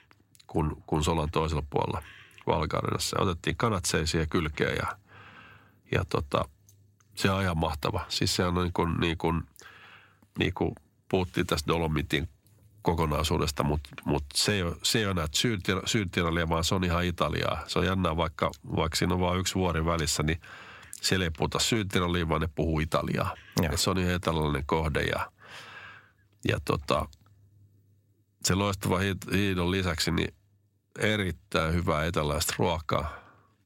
kun Solan toisella puolella Valgaanenassa. Otettiin Kanatsee siihen kylkeen ja, ja tota, se on ihan mahtava. Siis on niin kuin, niin, kuin, niin kuin puhuttiin tästä Dolomitin kokonaisuudesta, mutta mut se, ei ole näitä vaan se on ihan Italiaa. Se on jännää, vaikka, vaikka siinä on vain yksi vuori välissä, niin siellä ei puhuta syytirallia, vaan ne puhuu Italiaa. Ja. Se on ihan kohde ja, ja tota, se loistava hiidon lisäksi niin erittäin hyvää eteläistä ruokaa.